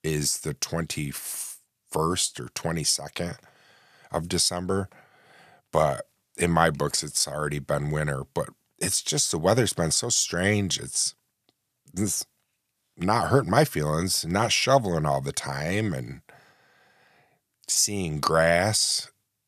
is the 21st or 22nd of december but in my books it's already been winter but it's just the weather's been so strange it's this not hurting my feelings not shoveling all the time and seeing grass